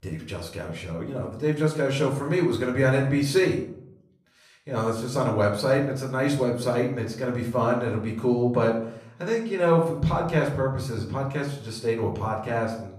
Dave Juskow Show. You know, the Dave Juskow Show for me was going to be on NBC. You know, it's just on a website and it's a nice website and it's going to be fun and it'll be cool. But I think, you know, for podcast purposes, podcasts should just stay to a podcast and